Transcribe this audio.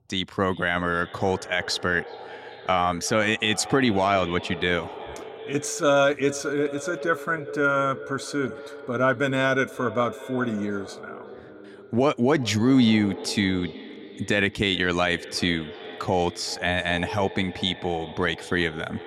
deprogrammer or cult expert um, so it- it's pretty wild what you do it's uh, it's it's a different uh, pursuit, but I've been at it for about forty years now. What what drew you to dedicate your life to cults and, and helping people break free of them?